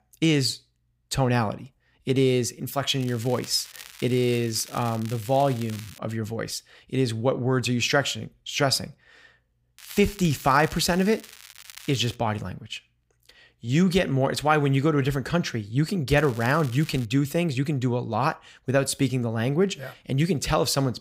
is tonality it is inflection in your voice, it is um, the volume of your voice, it is what words are you stretching, stressing. 55% of it is just body language. You get more. It's why when you go to a different country, you can get around, you can do things, you can do a lot without speaking the language, yeah. and you can tell if someone's